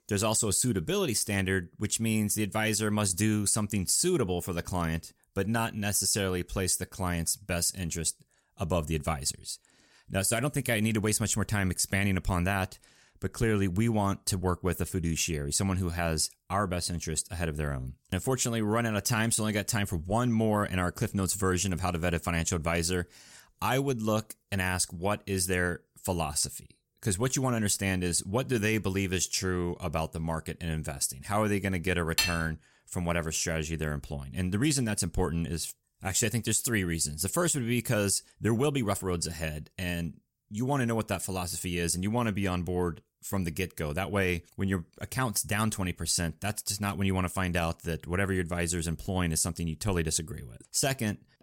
There's also a suitability standard, which means the advisor must do something suitable for the client, but not necessarily place the client's best interest above the advisor's. Now, so I don't think I need to waste much more time expanding upon that but clearly we want to work with a fiduciary, someone who has our best interest ahead of their own. And unfortunately, we're running out of time, so i only got time for one more in our cliff notes version of how to vet a financial advisor. i would look and ask, what is their philosophy? because what you want to understand is what do they believe is true about the market and investing? how are they going to get a return from whatever strategy they're employing? and the reason that's important is, actually, i think there's three reasons. the first would be because there will be rough roads ahead, and you want to know what that philosophy is, and you want to be on board. From the get go. That way, when your account's down 20%, that's just not when you want to find out that whatever your advisor is employing is something you totally disagree with. Second,